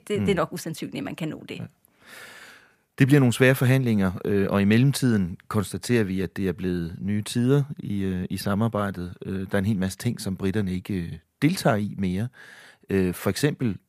det, mm. det er nok usandsynligt, at man kan nå det det bliver nogle svære forhandlinger, og i mellemtiden konstaterer vi, at det er blevet nye tider i, i samarbejdet. Der er en hel masse ting, som britterne ikke deltager i mere. For eksempel